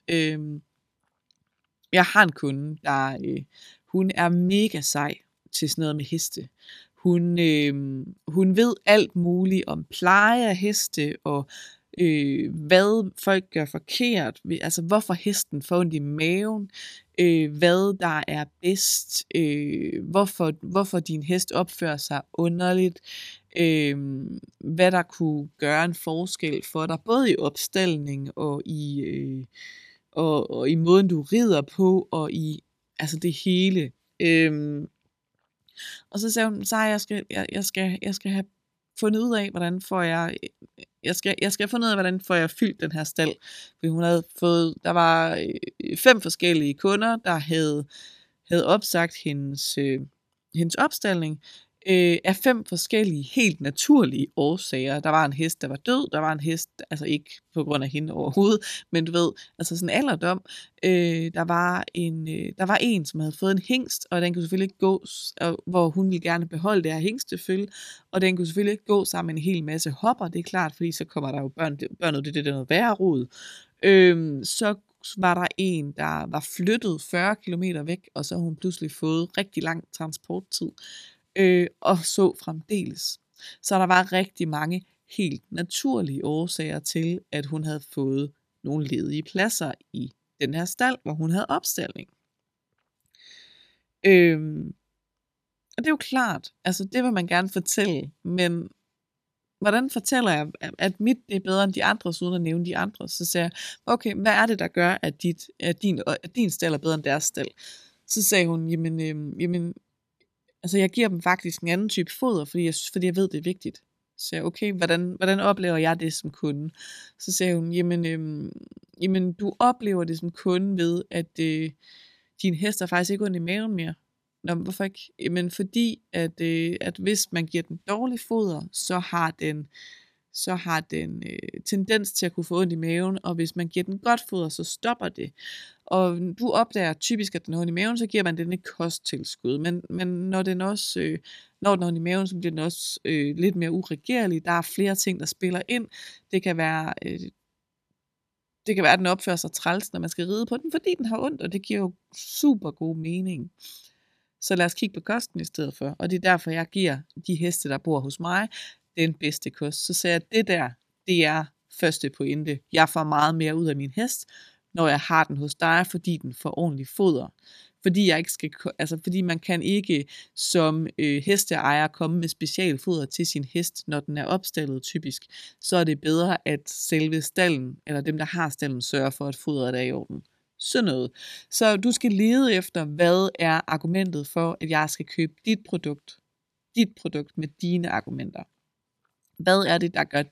øh, Jeg har en kunde der, øh, Hun er mega sej Til sådan noget med heste Hun, øh, hun ved alt muligt Om pleje af heste Og Øh, hvad folk gør forkert, altså hvorfor hesten for en maven. Øh, hvad der er bedst, øh, hvorfor, hvorfor din hest opfører sig underligt. Øh, hvad der kunne gøre en forskel for dig? Både i opstilling og i øh, og, og i måden, du rider på, og i altså det hele. Øh, og så sagde hun, så jeg, skal, jeg, jeg skal, jeg skal have ud af, hvordan får jeg... Jeg skal, jeg skal finde ud af, hvordan får jeg fyldt den her stald. Fordi hun havde fået, der var fem forskellige kunder, der havde, havde opsagt hendes, hendes opstilling, Øh, af fem forskellige helt naturlige årsager. Der var en hest, der var død, der var en hest, altså ikke på grund af hende overhovedet, men du ved, altså sådan en alderdom. Øh, der, var en, øh, der var en, som havde fået en hængst, og den kunne selvfølgelig ikke gå, og, hvor hun ville gerne beholde det her hængstefølge, og den kunne selvfølgelig ikke gå sammen med en hel masse hopper, det er klart, fordi så kommer der jo børn det, børnene, det, det er det der med Så var der en, der var flyttet 40 km væk, og så har hun pludselig fået rigtig lang transporttid. Øh, og så fremdeles Så der var rigtig mange Helt naturlige årsager til At hun havde fået nogle ledige pladser I den her stald Hvor hun havde opstilling øh, Og det er jo klart Altså det vil man gerne fortælle okay. Men hvordan fortæller jeg At mit det er bedre end de andre Uden at nævne de andre? Så sagde jeg, okay hvad er det der gør At, dit, at din, din stald er bedre end deres stil? Så sagde hun, jamen øh, Jamen Altså jeg giver dem faktisk en anden type foder, fordi jeg, fordi jeg ved, det er vigtigt. Så jeg okay, hvordan, hvordan oplever jeg det som kunde? Så sagde hun, jamen, øhm, jamen, du oplever det som kunde ved, at øh, dine din hest er faktisk ikke under i maven mere. Nå, men hvorfor ikke? Jamen fordi, at, øh, at hvis man giver den dårlig foder, så har den, så har den øh, tendens til at kunne få ondt i maven Og hvis man giver den godt foder, Så stopper det Og du opdager typisk at den har ondt i maven Så giver man den et kosttilskud Men, men når den har øh, ondt i maven Så bliver den også øh, lidt mere uregerlig Der er flere ting der spiller ind Det kan være øh, Det kan være at den opfører sig træls Når man skal ride på den Fordi den har ondt Og det giver jo super god mening Så lad os kigge på kosten i stedet for Og det er derfor jeg giver de heste der bor hos mig den bedste kost, så sagde jeg, at det der, det er første pointe. Jeg får meget mere ud af min hest, når jeg har den hos dig, fordi den får ordentlig foder. Fordi, jeg ikke skal, altså fordi man kan ikke som ø, hesteejer komme med specialfoder til sin hest, når den er opstillet typisk. Så er det bedre, at selve stallen, eller dem der har stallen, sørger for, at fodret er i orden. Sådan noget. Så du skal lede efter, hvad er argumentet for, at jeg skal købe dit produkt. Dit produkt med dine argumenter. Hvad er det, der gør